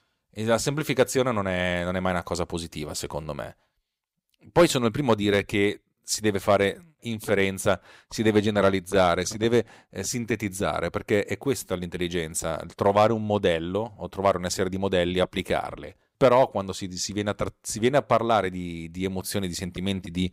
E la semplificazione non è, non è mai una cosa positiva, secondo me. Poi sono il primo a dire che si deve fare inferenza, si deve generalizzare, si deve sintetizzare, perché è questa l'intelligenza. Trovare un modello o trovare una serie di modelli e applicarle. Però, quando si, si, viene a tra- si viene a parlare di, di emozioni, di sentimenti, di,